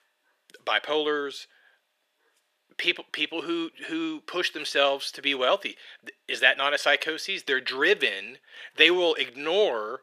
bipolars. People people who who push themselves to be wealthy is that not a psychosis? They're driven. They will ignore